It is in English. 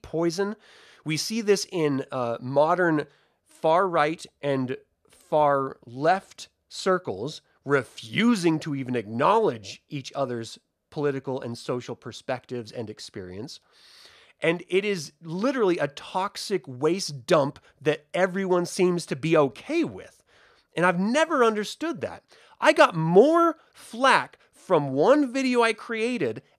poison. We see this in uh, modern far right and far left circles refusing to even acknowledge each other's political and social perspectives and experience. And it is literally a toxic waste dump that everyone seems to be okay with. And I've never understood that. I got more flack from one video I created